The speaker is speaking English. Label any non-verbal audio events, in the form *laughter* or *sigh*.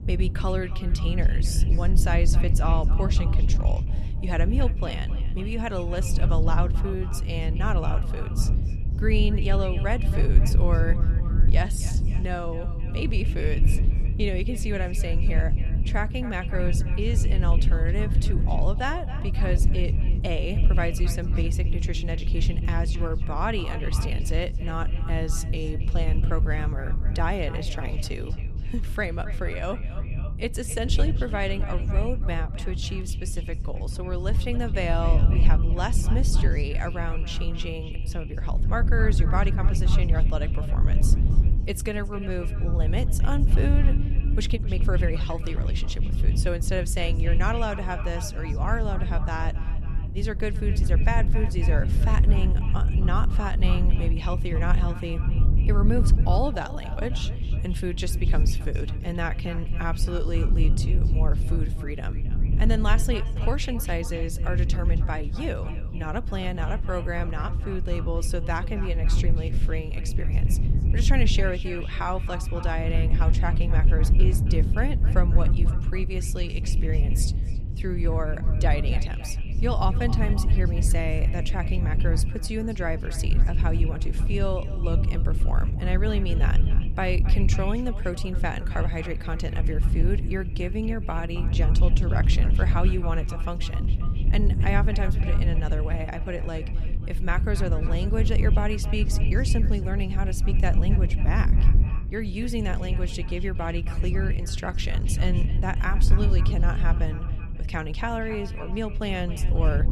maybe colored containers, one size fits all portion control. You had a meal plan. Maybe you had a list of allowed foods and not allowed foods, green, yellow, red foods, or yes, no, maybe foods. You know, you can see what I'm saying here. Tracking macros is an alternative to all of that because it a provides you some basic nutrition education as your body understands it, not as a plan, program, or diet is trying to *laughs* frame up for you. It's essentially providing a roadmap to achieve specific goals. So we're lifting the veil. We have less mystery around changing some of your health markers, your body composition, your athletic performance. It's going to remove limits on food, which can make for a very healthy relationship with food. So instead of saying you're not allowed to have this or you are allowed to have that, these are good foods. These are bad foods. These are fattening, not fattening, maybe healthy or not healthy. It removes all of that language and food just becomes food. And that can absolutely lead to more food freedom. And then, lastly, portion sizes are determined by you, not a plan, not a program, not food labels. So that can be an extremely freeing experience. I'm just trying to share with you how flexible dieting, how tracking macros is different from what you've previously experienced through your dieting attempts. You'll oftentimes hear me say that tracking macros puts you in the driver's seat of how you want to feel, look, and perform. And I really mean that by controlling the protein, fat, and carbohydrate content of your food, you're giving your body gentle direction for how you want it to function. And I oftentimes put it in another way. I put it like if macros are the language that your body speaks, you're simply learning how to speak that language back. You're using that language to give your body clear instructions. And that absolutely cannot happen. With counting calories or meal plans or